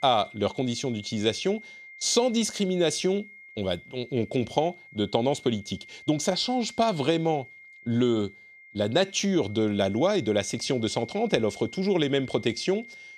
à leurs conditions d'utilisation sans discrimination, on, va, on comprend, de tendance politique. Donc ça change pas vraiment le, la nature de la loi et de la section 230, elle offre toujours les mêmes protections,